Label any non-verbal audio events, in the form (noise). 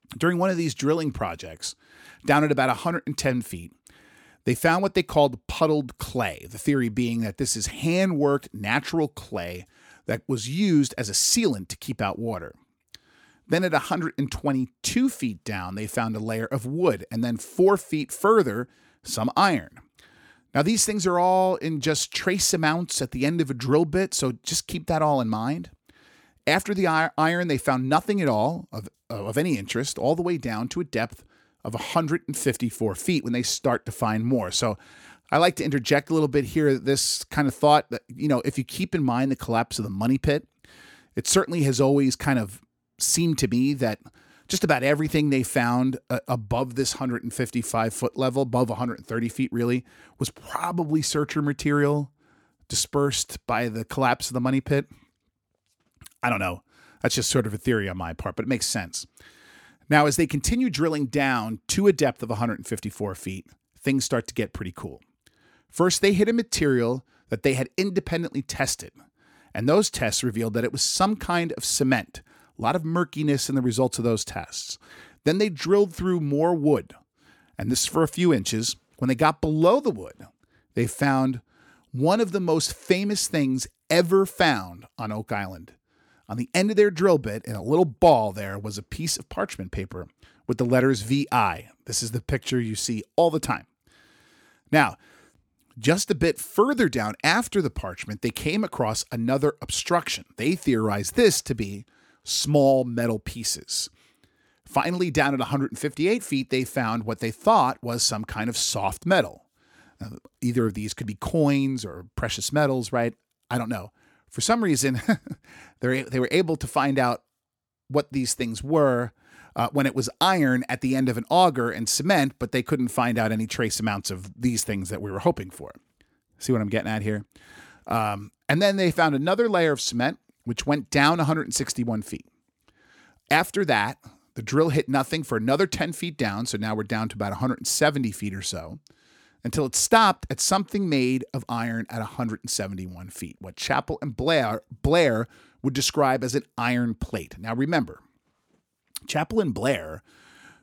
During one of these drilling projects, down at about 110 feet, they found what they called puddled clay, the theory being that this is hand worked natural clay that was used as a sealant to keep out water. Then at 122 feet down, they found a layer of wood, and then four feet further, some iron. Now these things are all in just trace amounts at the end of a drill bit, so just keep that all in mind. After the iron, they found nothing at all of uh, of any interest, all the way down to a depth of one hundred and fifty four feet when they start to find more. So, I like to interject a little bit here. This kind of thought that you know, if you keep in mind the collapse of the money pit, it certainly has always kind of seemed to me that. Just about everything they found above this 155 foot level, above 130 feet really, was probably searcher material dispersed by the collapse of the money pit. I don't know. That's just sort of a theory on my part, but it makes sense. Now, as they continue drilling down to a depth of 154 feet, things start to get pretty cool. First, they hit a material that they had independently tested, and those tests revealed that it was some kind of cement a lot of murkiness in the results of those tests then they drilled through more wood and this is for a few inches when they got below the wood they found one of the most famous things ever found on oak island on the end of their drill bit in a little ball there was a piece of parchment paper with the letters vi this is the picture you see all the time now just a bit further down after the parchment they came across another obstruction they theorized this to be Small metal pieces. Finally, down at 158 feet, they found what they thought was some kind of soft metal. Uh, either of these could be coins or precious metals, right? I don't know. For some reason, (laughs) they a- they were able to find out what these things were. Uh, when it was iron at the end of an auger and cement, but they couldn't find out any trace amounts of these things that we were hoping for. See what I'm getting at here? Um, and then they found another layer of cement. Which went down 161 feet. After that, the drill hit nothing for another 10 feet down. So now we're down to about 170 feet or so until it stopped at something made of iron at 171 feet, what Chapel and Blair, Blair would describe as an iron plate. Now remember, Chapel and Blair